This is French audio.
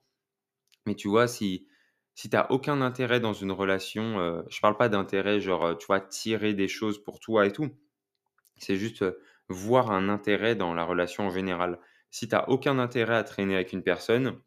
Mais tu vois, si... Si t'as aucun intérêt dans une relation, euh, je parle pas d'intérêt genre, tu vois, tirer des choses pour toi et tout. C'est juste euh, voir un intérêt dans la relation en général. Si t'as aucun intérêt à traîner avec une personne,